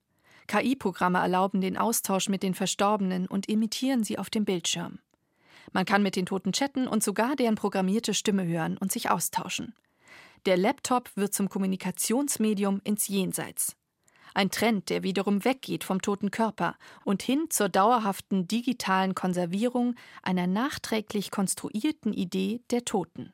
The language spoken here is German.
KI-Programme erlauben den Austausch mit den Verstorbenen und imitieren sie auf dem Bildschirm. Man kann mit den Toten chatten und sogar deren programmierte Stimme hören und sich austauschen. Der Laptop wird zum Kommunikationsmedium ins Jenseits. Ein Trend, der wiederum weggeht vom toten Körper und hin zur dauerhaften digitalen Konservierung einer nachträglich konstruierten Idee der Toten.